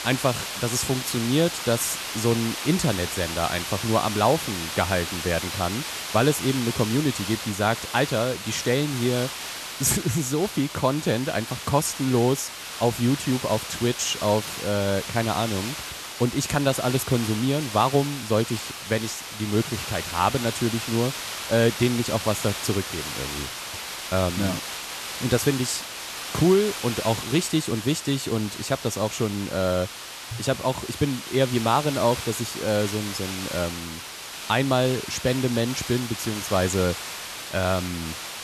einfach, dass es funktioniert, dass so ein Internetsender einfach nur am Laufen gehalten werden kann, weil es eben eine Community gibt, die sagt, Alter, die stellen hier so viel Content einfach kostenlos auf YouTube, auf Twitch, auf äh, keine Ahnung. Und ich kann das alles konsumieren, warum sollte ich, wenn ich die Möglichkeit habe natürlich nur, äh, denen nicht auch was da zurückgeben irgendwie. Ähm, ja. Und das finde ich cool und auch richtig und wichtig und ich habe das auch schon, äh, ich hab auch ich bin eher wie Maren auch, dass ich äh, so ein ähm, Einmal-Spende-Mensch bin, beziehungsweise ähm,